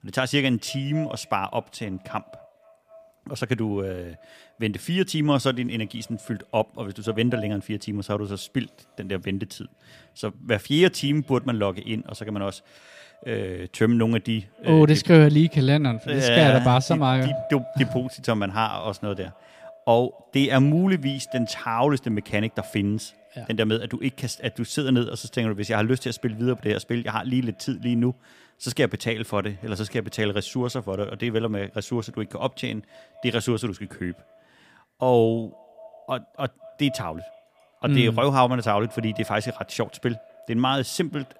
Og det tager cirka en time at spare op til en kamp. Og så kan du øh, vente fire timer, og så er din energi sådan fyldt op, og hvis du så venter længere end fire timer, så har du så spildt den der ventetid. Så hver fire time burde man logge ind, og så kan man også øh, tømme nogle af de... Åh, øh, oh, det skal dep- jeg lige i kalenderen, for det skal øh, der bare så de, meget. De, de, de positive man har og sådan noget der. Og det er muligvis den tavleste mekanik, der findes. Ja. Den der med, at du, ikke kan, at du sidder ned, og så tænker du, hvis jeg har lyst til at spille videre på det her spil, jeg har lige lidt tid lige nu, så skal jeg betale for det, eller så skal jeg betale ressourcer for det, og det er vel med ressourcer, du ikke kan optjene, det er ressourcer, du skal købe. Og, og, det er tavligt. Og det er, mm. er røvhavmende fordi det er faktisk et ret sjovt spil, det er en meget simpelt